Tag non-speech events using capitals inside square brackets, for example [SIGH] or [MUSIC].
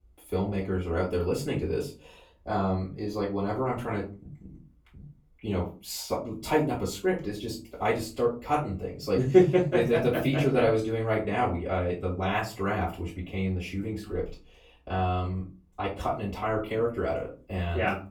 filmmakers are out there listening to this um, is like whenever i'm trying to you know su- tighten up a script is just i just start cutting things like [LAUGHS] the, the feature that i was doing right now we I, the last draft which became the shooting script um, i cut an entire character out of it and